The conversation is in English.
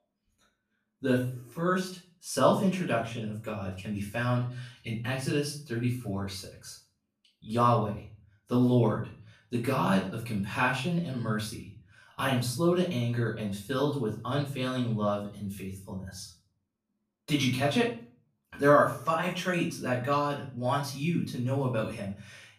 The first self-introduction of God can be found in Exodus 34:6. Yahweh, the Lord, the God of compassion and mercy. I am slow to anger and filled with unfailing love and faithfulness. Did you catch it? There are five traits that God wants you to know about him